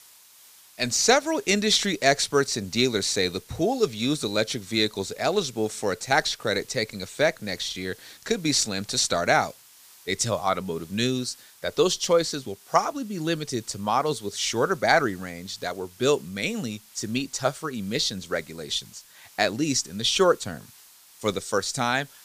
And several industry experts and dealers say the pool of used electric vehicles eligible for a tax credit taking effect next year could be slim to start out. They tell Automotive News that those choices will probably be limited to models with shorter battery range that were built mainly to meet tougher emissions regulations, at least in the short term. For the first time,